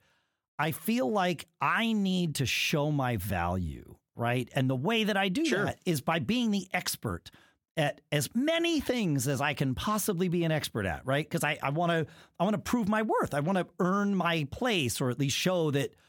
I feel like I need to show my value right and the way that i do sure. that is by being the expert at as many things as i can possibly be an expert at right cuz i want to i want to prove my worth i want to earn my place or at least show that